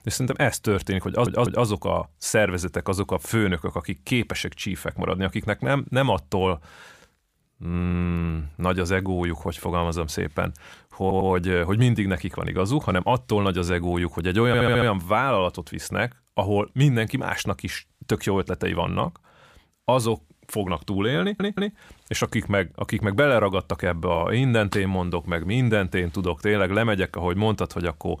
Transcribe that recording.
és szerintem ez történik, hogy azok a szervezetek, azok a főnökök, akik képesek csífek maradni, akiknek nem, nem attól mm, nagy az egójuk, hogy fogalmazom szépen, hogy, hogy mindig nekik van igazuk, hanem attól nagy az egójuk, hogy egy olyan vállalatot visznek, ahol mindenki másnak is tök jó ötletei vannak, azok, fognak túlélni, és akik meg, akik meg beleragadtak ebbe a mindent én mondok, meg mindent én tudok, tényleg lemegyek, ahogy mondtad, hogy akkor,